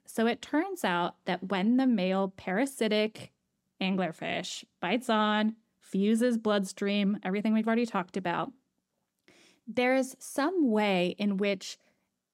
so it turns out that when the male parasitic anglerfish bites on, fuses bloodstream, everything we've already talked about, there is some way in which